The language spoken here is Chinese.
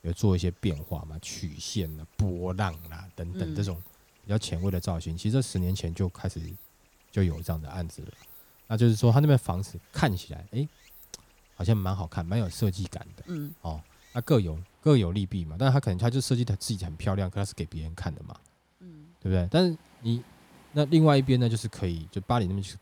有做一些变化嘛，曲线呐、啊、波浪啦、啊、等等这种比较前卫的造型。嗯、其实十年前就开始就有这样的案子了。那就是说，它那边房子看起来，哎、欸，好像蛮好看，蛮有设计感的。嗯。哦。它各有各有利弊嘛，但是它可能它就设计它自己很漂亮，可它是,是给别人看的嘛，嗯，对不对？但是你那另外一边呢，就是可以就巴黎那边去